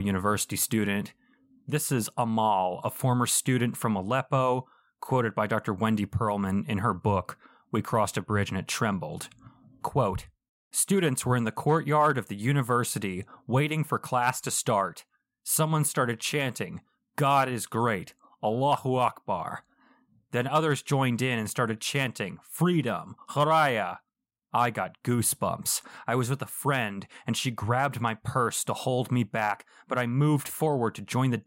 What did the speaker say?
University student. This is Amal, a former student from Aleppo, quoted by Dr. Wendy Perlman in her book We Crossed a Bridge and It Trembled. Quote Students were in the courtyard of the university waiting for class to start. Someone started chanting, God is great, Allahu Akbar. Then others joined in and started chanting Freedom, Haraya I got goosebumps. I was with a friend, and she grabbed my purse to hold me back, but I moved forward to join the